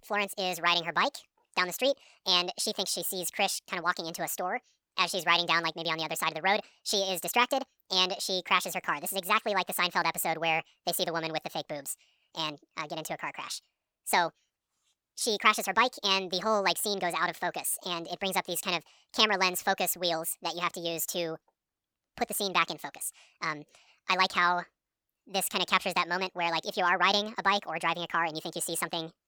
Florence is riding her bike down the street. And she thinks she sees Krish kind of walking into a store as she's riding down like maybe on the other side of the road she is distracted and she crashes her car this is exactly like the seinfeld episode where they see the woman with the fake boobs and uh, get into a car crash so she crashes her bike and the whole like scene goes out of focus and it brings up these kind of camera lens focus wheels that you have to use to put the scene back in focus um I like how this kind of captures that moment where like if you are riding a bike or driving a car and you think you see something